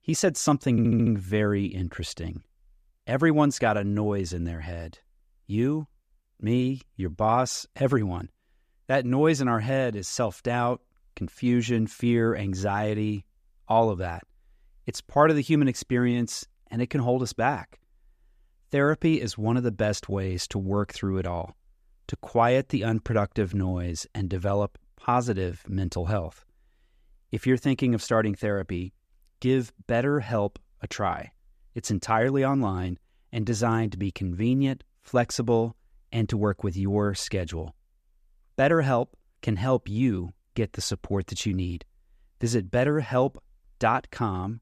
he said something very interesting. Everyone's got a noise in their head. You, me, your boss, everyone. That noise in our head is self-doubt, confusion, fear, anxiety, all of that. It's part of the human experience and it can hold us back. Therapy is one of the best ways to work through it all, to quiet the unproductive noise and develop positive mental health. If you're thinking of starting therapy, give BetterHelp a try. It's entirely online and designed to be convenient, flexible, and to work with your schedule. BetterHelp can help you get the support that you need. Visit